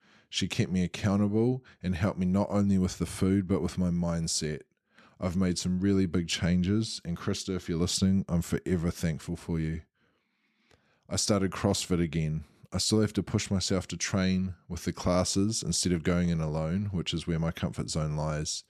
She kept me accountable and helped me not only with the food, but with my mindset. I've made some really big changes, and Krista, if you're listening, I'm forever thankful for you. I started CrossFit again. I still have to push myself to train with the classes instead of going in alone, which is where my comfort zone lies.